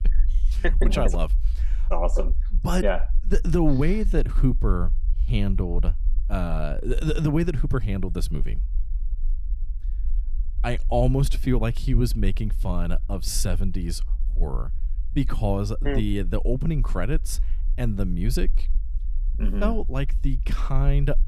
which i love Awesome. But yeah, the, the way that Hooper handled uh the, the way that Hooper handled this movie, I almost feel like he was making fun of seventies horror because mm. the the opening credits and the music mm-hmm. felt like the kind